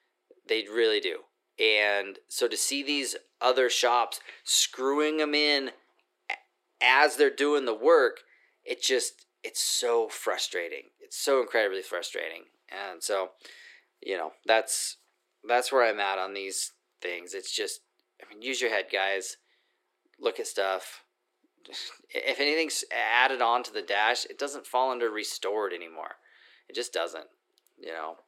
they really do, and so to see these other shops screwing them in as they're doing the work, it just—it's so frustrating. It's so incredibly frustrating, and so, you know, that's that's where I'm at on these things. It's just—I mean, use your head, guys. Look at stuff. if anything's added on to the dash, it doesn't fall under restored anymore. It just doesn't, you know.